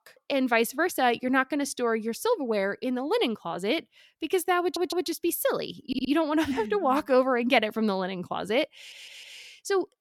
And vice versa, you're not going to store your silverware in the linen closet because that would just be silly. You don't want to yeah. have to walk over and get it from the linen closet. So